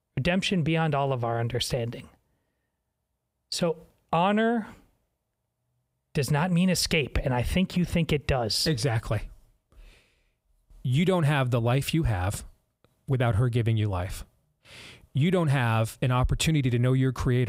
redemption beyond all of our understanding. So honor does not mean escape. And I think you think it does. Exactly. You don't have the life you have without her giving you life. You don't have an opportunity to know your